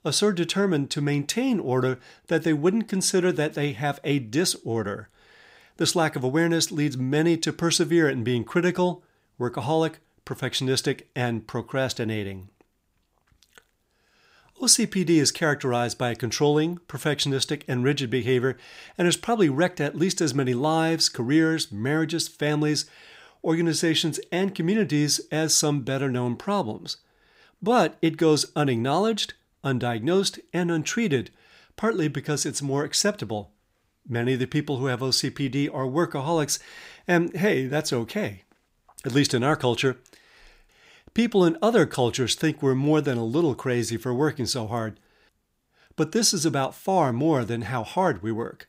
are so sort of determined to maintain order that they wouldn't consider that they have a disorder this lack of awareness leads many to persevere in being critical workaholic perfectionistic and procrastinating. ocpd is characterized by a controlling perfectionistic and rigid behavior and has probably wrecked at least as many lives careers marriages families. Organizations and communities, as some better known problems. But it goes unacknowledged, undiagnosed, and untreated, partly because it's more acceptable. Many of the people who have OCPD are workaholics, and hey, that's okay, at least in our culture. People in other cultures think we're more than a little crazy for working so hard. But this is about far more than how hard we work